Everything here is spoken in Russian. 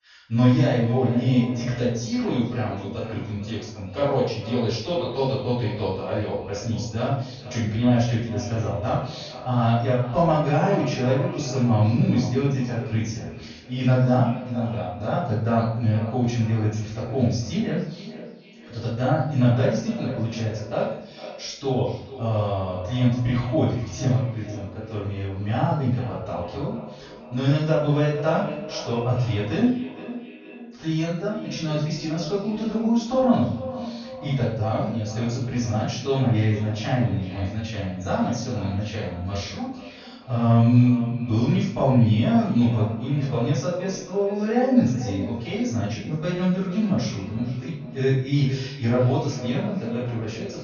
но я его не диктатирую прям вот открытым текстом. Короче, делай что-то, то-то, то-то и то-то. Алло, проснись, да? Ты что, не понимаешь, что я тебе сказал, да? А я помогаю человеку самому сделать эти открытия. И иногда, иногда, да, когда коучинг делается в таком стиле, то тогда иногда действительно получается так, что э, клиент приходит к тем открытиям, к которым я его мягонько подталкивал, но иногда бывает так, что ответы клиента начинают вести нас в какую-то другую сторону, и тогда мне остается признать, что моя изначальный, мой изначальный замысел, мой изначальный маршрут эм, был не вполне, ну как бы не вполне соответствовал реальности. Окей, значит мы пойдем другим маршрутом, и, и, и работа с клиентом тогда превращается в